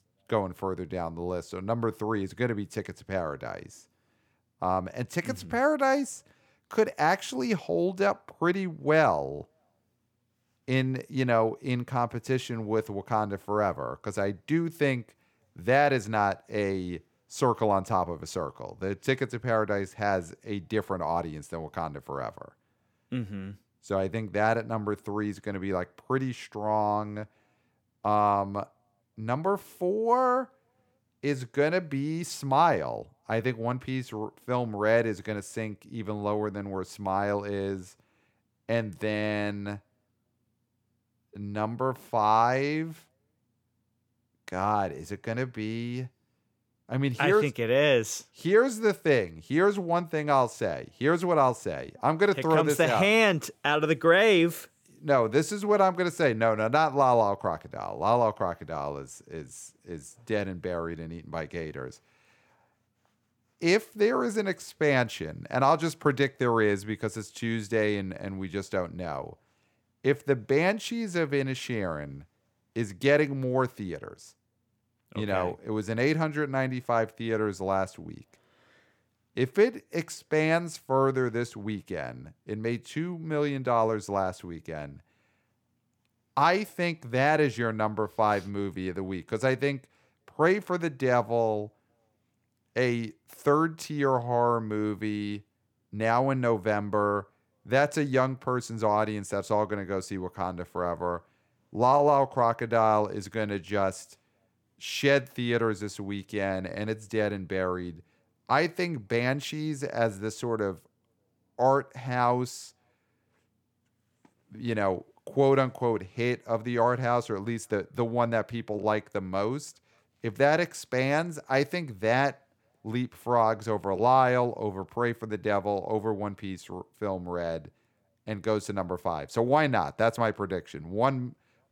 going further down the list. So number three is going to be Tickets to Paradise. Um, and Tickets to mm-hmm. Paradise could actually hold up pretty well in you know in competition with Wakanda Forever. Because I do think that is not a circle on top of a circle. The Tickets to Paradise has a different audience than Wakanda Forever. Mm-hmm so i think that at number three is going to be like pretty strong um, number four is going to be smile i think one piece r- film red is going to sink even lower than where smile is and then number five god is it going to be I mean, I think it is. Here's the thing. Here's one thing I'll say. Here's what I'll say. I'm going to throw comes this. Comes the out. hand out of the grave. No, this is what I'm going to say. No, no, not La La Crocodile. La La Crocodile is, is is dead and buried and eaten by gators. If there is an expansion, and I'll just predict there is because it's Tuesday and, and we just don't know. If the Banshees of Inisherin is getting more theaters. You okay. know, it was in 895 theaters last week. If it expands further this weekend, it made $2 million last weekend. I think that is your number five movie of the week. Because I think Pray for the Devil, a third tier horror movie now in November, that's a young person's audience that's all going to go see Wakanda forever. La La o Crocodile is going to just shed theaters this weekend and it's dead and buried. I think Banshees as the sort of art house, you know, quote unquote, hit of the art house or at least the the one that people like the most. If that expands, I think that leapfrogs over Lyle over Pray for the Devil, over one piece film Red, and goes to number five. So why not? That's my prediction. One